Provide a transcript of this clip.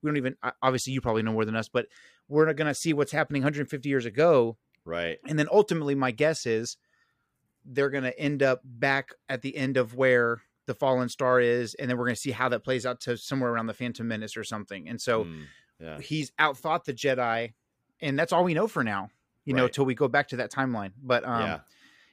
We don't even—obviously, you probably know more than us, but we're not going to see what's happening 150 years ago, right? And then ultimately, my guess is they're going to end up back at the end of where the fallen star is, and then we're going to see how that plays out to somewhere around the Phantom Menace or something, and so. Mm. Yeah. He's outthought the Jedi, and that's all we know for now. You right. know, till we go back to that timeline. But, um, yeah.